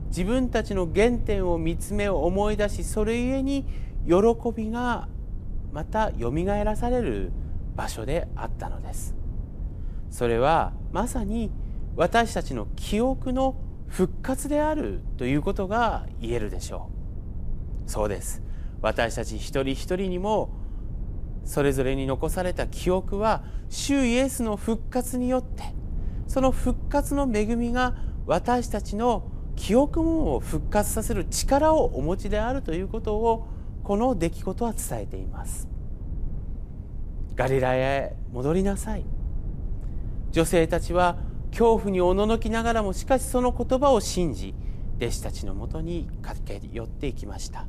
自分たちの原点を見つめ思い出しそれゆえに喜びがまたよみがえらされる場所であったのです。それはまさに私たちの記憶の復活であるということが言えるでしょうそうです私たち一人一人にもそれぞれに残された記憶は主イエスの復活によってその復活の恵みが私たちの記憶も復活させる力をお持ちであるということをこの出来事は伝えていますガリラヤへ戻りなさい女性たちは恐怖におののきながらもしかしその言葉を信じ弟子たちのもとに駆け寄っていきました